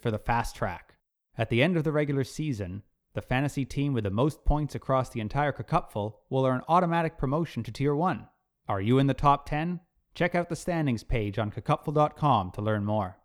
for the fast track. At the end of the regular season, the fantasy team with the most points across the entire cupful will earn automatic promotion to Tier 1. Are you in the top 10? Check out the standings page on Kakupful.com to learn more.